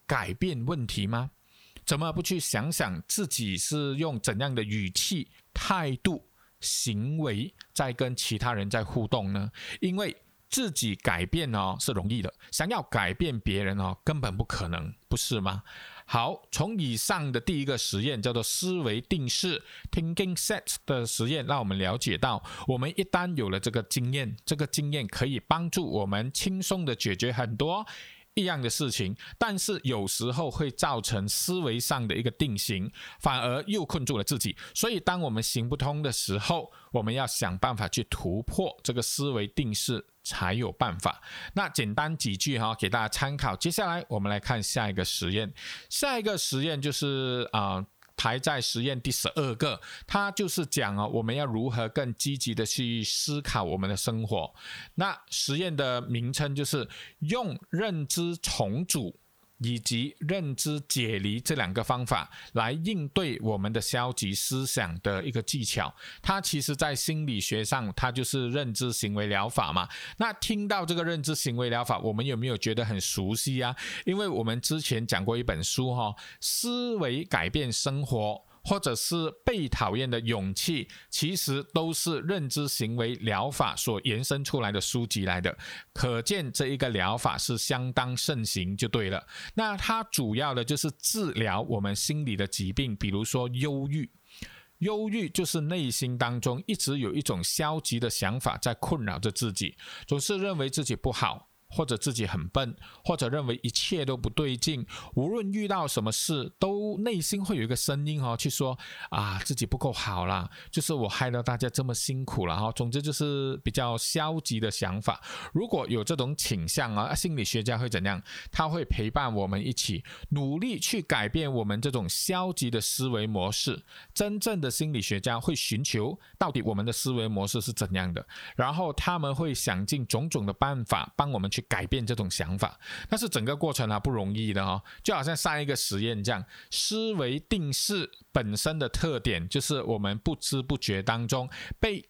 改变问题吗？怎么不去想想自己是用怎样的语气、态度、行为？在跟其他人在互动呢，因为自己改变哦是容易的，想要改变别人哦根本不可能，不是吗？好，从以上的第一个实验叫做思维定式 （thinking sets） 的实验，让我们了解到，我们一旦有了这个经验，这个经验可以帮助我们轻松的解决很多。一样的事情，但是有时候会造成思维上的一个定型，反而又困住了自己。所以，当我们行不通的时候，我们要想办法去突破这个思维定势，才有办法。那简单几句哈、哦，给大家参考。接下来，我们来看下一个实验。下一个实验就是啊、呃，台在实验第十二个，它就是讲啊、哦，我们要如何更积极的去思考我们的生活。那实验的名称就是用认知重组以及认知解离这两个方法来应对我们的消极思想的一个技巧。它其实，在心理学上，它就是认知行为疗法嘛。那听到这个认知行为疗法，我们有没有觉得很熟悉啊？因为我们之前讲过一本书哈，《思维改变生活》。或者是被讨厌的勇气，其实都是认知行为疗法所延伸出来的书籍来的。可见这一个疗法是相当盛行，就对了。那它主要的就是治疗我们心理的疾病，比如说忧郁。忧郁就是内心当中一直有一种消极的想法在困扰着自己，总是认为自己不好或者自己很笨。或者认为一切都不对劲，无论遇到什么事，都内心会有一个声音哈、哦，去说啊自己不够好啦，就是我害到大家这么辛苦了哈、哦。总之就是比较消极的想法。如果有这种倾向啊，心理学家会怎样？他会陪伴我们一起努力去改变我们这种消极的思维模式。真正的心理学家会寻求。到底我们的思维模式是怎样的？然后他们会想尽种种的办法帮我们去改变这种想法。但是整个过程啊不容易的哈，就好像上一个实验这样，思维定式本身的特点就是我们不知不觉当中被